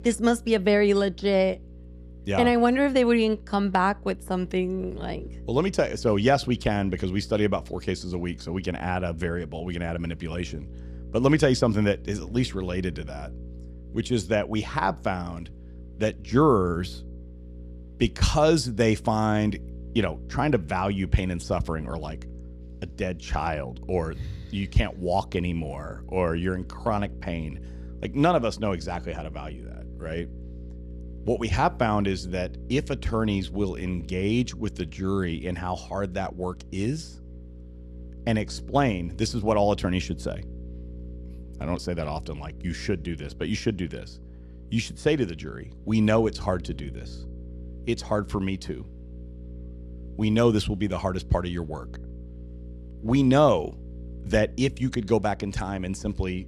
this must be a very legit. Yeah. And I wonder if they would even come back with something like Well, let me tell you. So yes, we can because we study about four cases a week. So we can add a variable, we can add a manipulation. But let me tell you something that is at least related to that, which is that we have found that jurors, because they find, you know, trying to value pain and suffering or like a dead child or you can't walk anymore or you're in chronic pain, like none of us know exactly how to value that, right? What we have found is that if attorneys will engage with the jury in how hard that work is and explain, this is what all attorneys should say. I don't say that often, like, you should do this, but you should do this. You should say to the jury, We know it's hard to do this. It's hard for me too. We know this will be the hardest part of your work. We know that if you could go back in time and simply